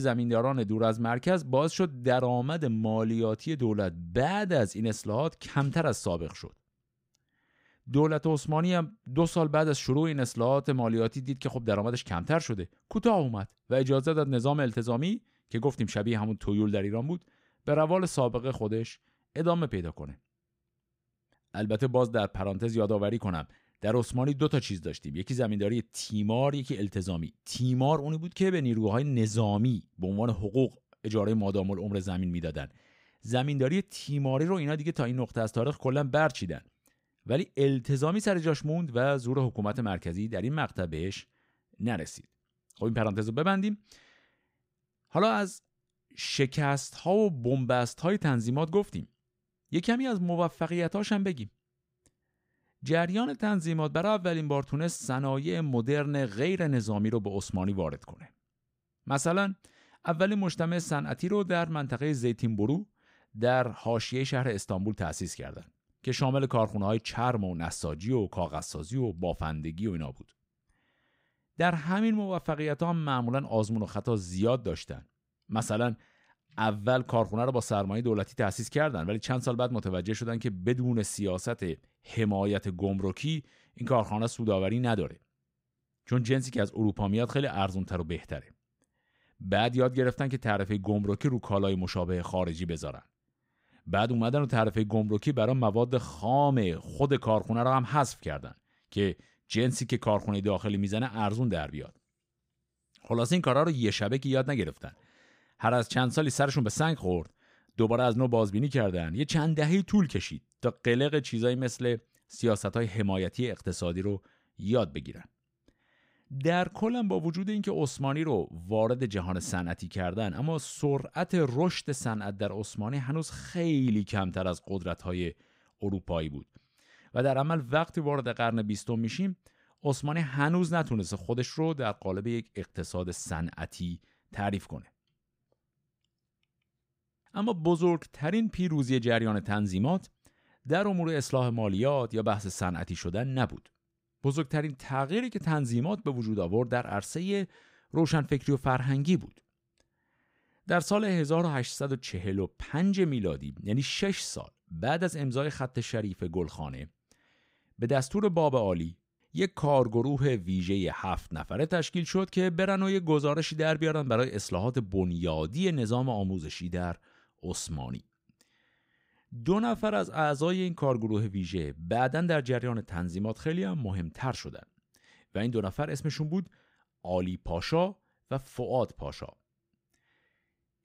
زمینداران دور از مرکز باز شد درآمد مالیاتی دولت بعد از این اصلاحات کمتر از سابق شد. دولت عثمانی هم دو سال بعد از شروع این اصلاحات مالیاتی دید که خب درآمدش کمتر شده. کوتاه اومد و اجازه داد نظام التزامی که گفتیم شبیه همون تویول در ایران بود به روال سابقه خودش ادامه پیدا کنه. البته باز در پرانتز یادآوری کنم در عثمانی دو تا چیز داشتیم یکی زمینداری تیمار یکی التزامی تیمار اونی بود که به نیروهای نظامی به عنوان حقوق اجاره مادام العمر زمین میدادن زمینداری تیماری رو اینا دیگه تا این نقطه از تاریخ کلا برچیدن ولی التزامی سر جاش موند و زور حکومت مرکزی در این مقطع نرسید خب این پرانتز رو ببندیم حالا از شکست ها و بنبست های تنظیمات گفتیم یه کمی از موفقیت هم بگیم جریان تنظیمات برای اولین بار تونست صنایع مدرن غیر نظامی رو به عثمانی وارد کنه مثلا اولین مجتمع صنعتی رو در منطقه زیتینبرو برو در حاشیه شهر استانبول تأسیس کردند که شامل کارخونه های چرم و نساجی و کاغذسازی و بافندگی و اینا بود در همین موفقیت ها معمولا آزمون و خطا زیاد داشتند مثلا اول کارخونه رو با سرمایه دولتی تأسیس کردن ولی چند سال بعد متوجه شدن که بدون سیاست حمایت گمرکی این کارخانه سوداوری نداره چون جنسی که از اروپا میاد خیلی ارزونتر و بهتره بعد یاد گرفتن که تعرفه گمرکی رو کالای مشابه خارجی بذارن بعد اومدن و تعرفه گمرکی برای مواد خام خود کارخونه رو هم حذف کردن که جنسی که کارخونه داخلی میزنه ارزون در بیاد خلاصه این کارا رو یه شبکه یاد نگرفتن هر از چند سالی سرشون به سنگ خورد دوباره از نو بازبینی کردن یه چند دهه طول کشید تا قلق چیزایی مثل سیاست های حمایتی اقتصادی رو یاد بگیرن در کلم با وجود اینکه عثمانی رو وارد جهان صنعتی کردن اما سرعت رشد صنعت در عثمانی هنوز خیلی کمتر از قدرت های اروپایی بود و در عمل وقتی وارد قرن بیستم میشیم عثمانی هنوز نتونست خودش رو در قالب یک اقتصاد صنعتی تعریف کنه اما بزرگترین پیروزی جریان تنظیمات در امور اصلاح مالیات یا بحث صنعتی شدن نبود. بزرگترین تغییری که تنظیمات به وجود آورد در عرصه روشنفکری و فرهنگی بود. در سال 1845 میلادی یعنی 6 سال بعد از امضای خط شریف گلخانه به دستور باب عالی یک کارگروه ویژه هفت نفره تشکیل شد که یک گزارشی در بیارن برای اصلاحات بنیادی نظام آموزشی در عثمانی دو نفر از اعضای این کارگروه ویژه بعدا در جریان تنظیمات خیلی هم مهمتر شدن و این دو نفر اسمشون بود آلی پاشا و فعاد پاشا